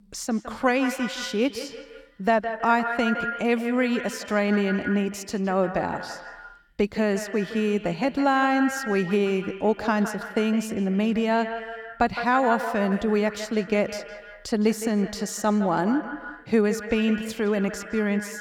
some crazy shit that I think every Australian needs to know about because we hear the headlines, we hear all kinds of things in the media, but how often do we actually get to listen to someone? who has been through an experience